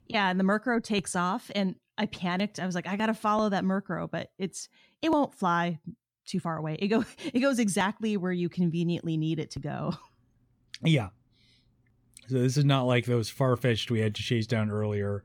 Yeah. And the Murkrow takes off and. I panicked. I was like, I got to follow that Murkrow, but it's, it won't fly too far away. It goes, it goes exactly where you conveniently need it to go. Yeah. So this is not like those far-fetched we had to chase down earlier.